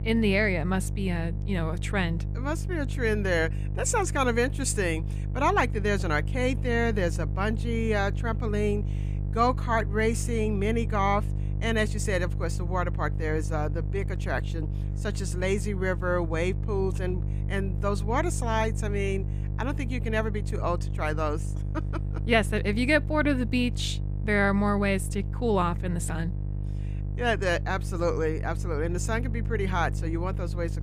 in the area it must be a you know a trend it must be a trend there that sounds kind of interesting but i like that there's an arcade there there's a bungee uh, trampoline go-kart racing mini golf and as you said of course the water park there is uh, the big attraction such as lazy river wave pools and and those water slides i mean i don't think you can ever be too old to try those yes if you get bored of the beach there are more ways to cool off in the sun yeah, absolutely, absolutely, and the sun can be pretty hot, so you want those ways to